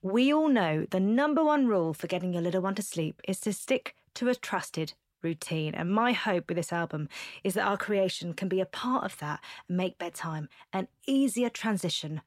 We all know the number one rule for getting your little one to sleep is to stick to a trusted routine. And my hope with this album is that our creation can be a part of that and make bedtime an easier transition